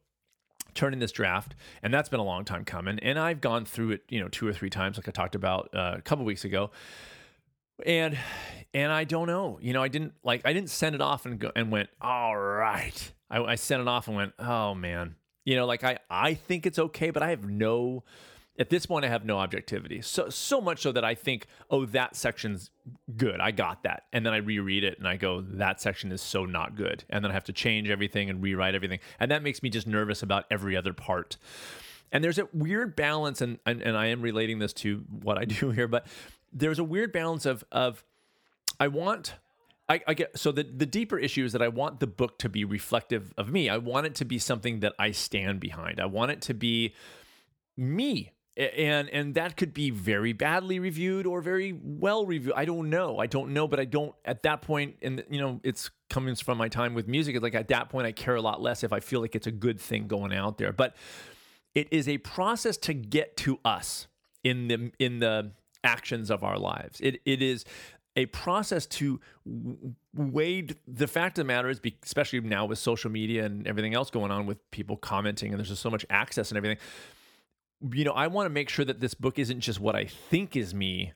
turning this draft and that's been a long time coming and i've gone through it you know two or three times like i talked about uh, a couple weeks ago and and i don't know you know i didn't like i didn't send it off and go and went all right i, I sent it off and went oh man you know like i i think it's okay but i have no at this point, I have no objectivity. So so much so that I think, oh, that section's good. I got that. And then I reread it and I go, that section is so not good. And then I have to change everything and rewrite everything. And that makes me just nervous about every other part. And there's a weird balance, and and, and I am relating this to what I do here, but there's a weird balance of, of I want, I, I get so the, the deeper issue is that I want the book to be reflective of me. I want it to be something that I stand behind. I want it to be me. And and that could be very badly reviewed or very well reviewed. I don't know. I don't know. But I don't at that And you know, it's coming from my time with music. It's like at that point, I care a lot less if I feel like it's a good thing going out there. But it is a process to get to us in the in the actions of our lives. It it is a process to wade. W- the fact of the matter is, be, especially now with social media and everything else going on with people commenting and there's just so much access and everything you know i want to make sure that this book isn't just what i think is me